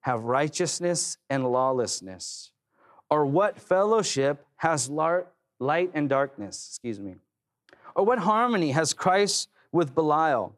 have righteousness and lawlessness or what fellowship has light and darkness excuse me or what harmony has christ with belial